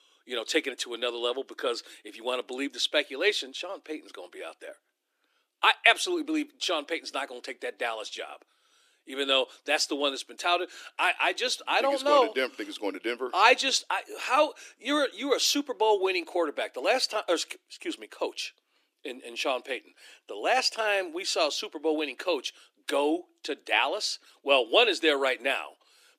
you know, taking it to another level. Because if you want to believe the speculation, Sean Payton's going to be out there. I absolutely believe Sean Payton's not going to take that Dallas job. Even though that's the one that's been touted. I, I just, you I think don't it's know. I Dem- think it's going to Denver. I just, I, how, you're, you're a Super Bowl winning quarterback. The last time, or sc- excuse me, coach in, in Sean Payton. The last time we saw a Super Bowl winning coach go to Dallas, well, one is there right now,